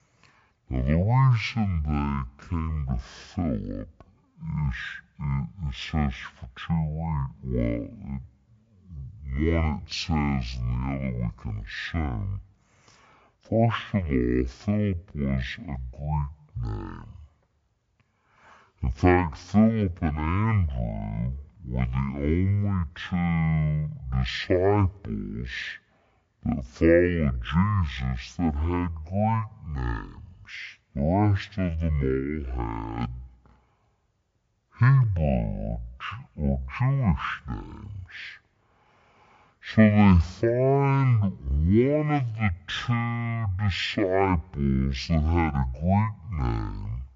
Now, the reason they came to Philip is it says for two reasons. Well, it, one it says, and the other we can assume. First of all, Philip was a Greek name. In fact, Philip and Andrew were the only two disciples that followed Jesus that had Greek names. The rest of them all had Hebrew or, or Jewish names. So they find one of the two disciples that had a Greek name.